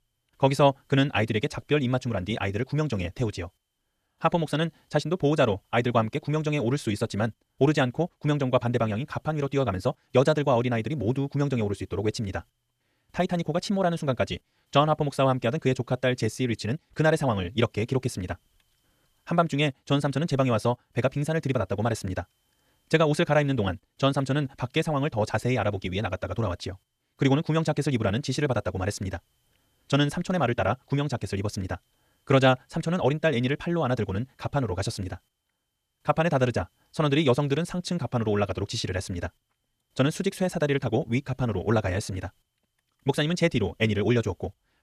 거기서 그는 아이들에게 작별 입맞춤을 한뒤 아이들을 구명정에 태우지요. 하포 목사는 자신도 보호자로 아이들과 함께 구명정에 오를 수 있었지만 오르지 않고 구명정과 반대 방향인 가판 위로 뛰어가면서 여자들과 어린아이들이 모두 구명정에 오를 수 있도록 외칩니다. 타이타닉호가 침몰하는 순간까지 전화포 목사와 함께하던 그의 조카 딸 제시 리치는 그날의 상황을 이렇게 기록했습니다. 한밤중에 전삼촌은 제 방에 와서 배가 빙산을 들이받았다고 말했습니다. 제가 옷을 갈아입는 동안 전 삼촌은 밖에 상황을 더 자세히 알아보기 위해 나갔다가 돌아왔지요. 그리고는 구명자켓을 입으라는 지시를 받았다고 말했습니다. 저는 삼촌의 말을 따라 구명자켓을 입었습니다. 그러자 삼촌은 어린 딸 애니를 팔로 안아 들고는 갑판으로 가셨습니다. 갑판에 다다르자 선원들이 여성들은 상층 갑판으로 올라가도록 지시를 했습니다. 저는 수직 쇠 사다리를 타고 위 가판으로 올라가야 했습니다. 목사님은 제 뒤로 애니를 올려주었고